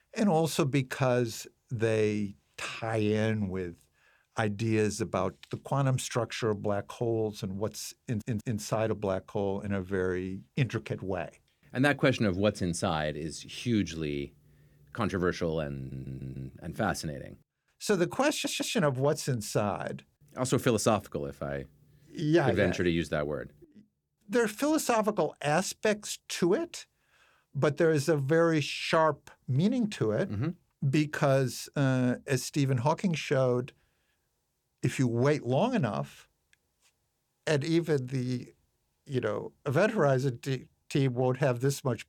and also because they tie in with ideas about the quantum structure of black holes and what's inside a black hole in a very intricate way. And that question of what's inside is hugely controversial and, and fascinating. So the question of what's inside also philosophical. If I, yeah, venture yeah. to use that word, there are philosophical aspects to it, but there is a very sharp meaning to it mm-hmm. because, uh, as Stephen Hawking showed, if you wait long enough, and even the, you know, event horizon. Team won't have this much